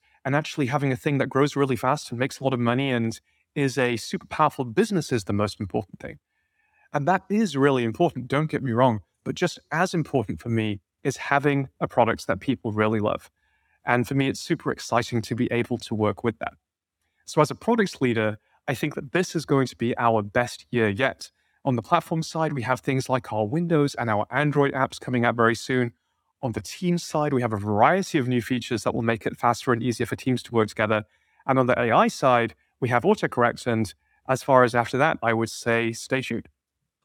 And actually, having a thing that grows really fast and makes a lot of money and is a super powerful business is the most important thing. And that is really important, don't get me wrong. But just as important for me is having a product that people really love. And for me, it's super exciting to be able to work with that. So, as a product leader, I think that this is going to be our best year yet. On the platform side, we have things like our Windows and our Android apps coming out very soon. On the team side, we have a variety of new features that will make it faster and easier for teams to work together. And on the AI side, we have autocorrect. And as far as after that, I would say stay tuned.